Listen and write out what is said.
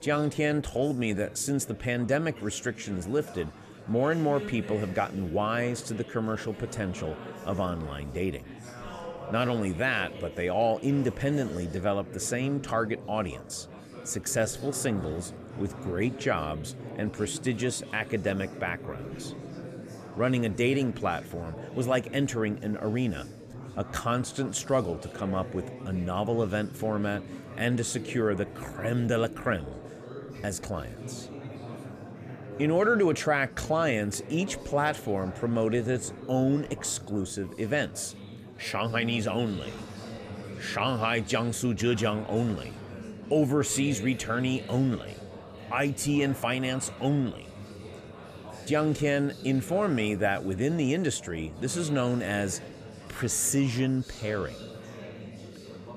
Jiang Tian told me that since the pandemic restrictions lifted, more and more people have gotten wise to the commercial potential of online dating. Not only that, but they all independently developed the same target audience. Successful singles with great jobs and prestigious academic backgrounds. Running a dating platform was like entering an arena. A constant struggle to come up with a novel event format and to secure the creme de la creme as clients. In order to attract clients, each platform promoted its own exclusive events Shanghainese only, Shanghai Jiangsu Zhejiang only, Overseas Returnee only, IT and Finance only. Jiang Tian informed me that within the industry, this is known as precision pairing